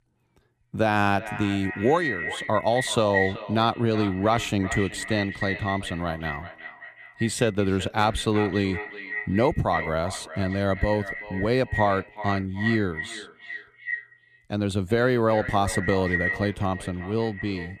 that the Warriors are also not really rushing to extend Clay Thompson right now. He said that there's absolutely no progress, and they are both way apart on years. And there's a very real possibility that Clay Thompson will be